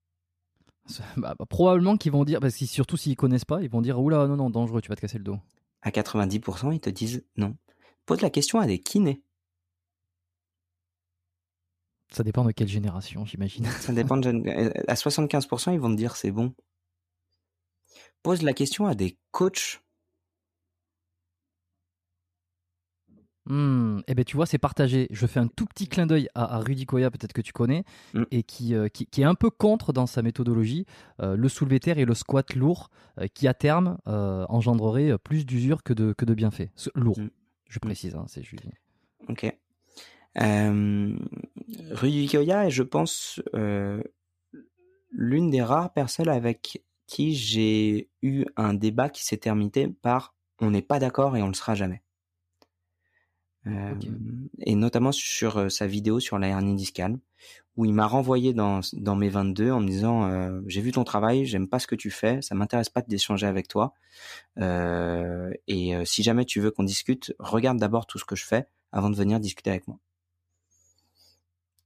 bah, bah, Probablement qu'ils vont dire, parce que, surtout s'ils connaissent pas, ils vont dire là non, non, dangereux, tu vas te casser le dos. À 90%, ils te disent non. Pose la question à des kinés. Ça dépend de quelle génération, j'imagine. ça dépend de... À 75%, ils vont te dire c'est bon pose la question à des coachs. Mmh, eh ben tu vois, c'est partagé. Je fais un tout petit clin d'œil à, à Rudy Koya, peut-être que tu connais, mmh. et qui, euh, qui, qui est un peu contre dans sa méthodologie euh, le soulevé terre et le squat lourd, euh, qui à terme euh, engendrerait plus d'usure que de, que de bienfait. Lourd. Mmh. Je précise, hein, c'est Julien. Ok. Euh, Rudy Koya est, je pense, euh, l'une des rares personnes avec... Qui j'ai eu un débat qui s'est terminé par on n'est pas d'accord et on ne le sera jamais. Okay. Euh, et notamment sur euh, sa vidéo sur la hernie discale où il m'a renvoyé dans, dans mes 22 en me disant euh, j'ai vu ton travail, j'aime pas ce que tu fais, ça m'intéresse pas de déchanger avec toi euh, et euh, si jamais tu veux qu'on discute regarde d'abord tout ce que je fais avant de venir discuter avec moi.